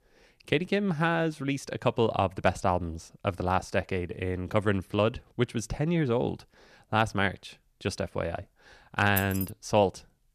Katie Kim has released a couple of the best albums of the last decade in Coverin' Flood, which was 10 years old last March. Just FYI, and Salt